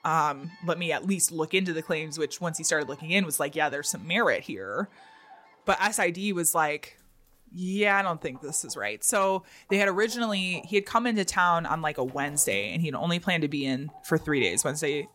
um let me at least look into the claims which once he started looking in was like yeah there's some merit here but siD was like yeah I don't think this is right so they had originally he had come into town on like a Wednesday and he had only planned to be in for three days Wednesday.